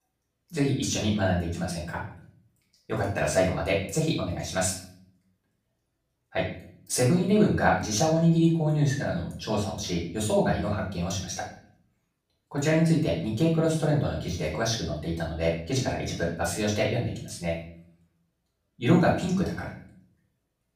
、ぜひ一緒に学んでいきませんかよかったら最後まで、ぜひお願いします。はい。セブンイレブンが自社おにぎり購入者の調査をし、予想外の発見をしました。こちらについて日経クロストレンドの記事で詳しく載っていたので、記事から一部抜粋をして読んでいきますね。色がピンクだから